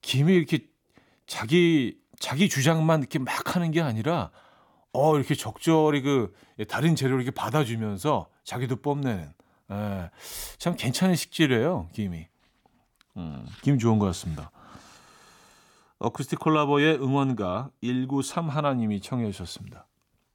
김이 이렇게 자기 자기 주장만 이렇게 막 하는 게 아니라 어 이렇게 적절히 그 다른 재료를 이렇게 받아주면서 자기도 뽑내는 참 괜찮은 식재료예요. 김이 음. 김 좋은 것 같습니다. 어쿠스틱 콜라보의 응원가 1931님이 청해 주셨습니다.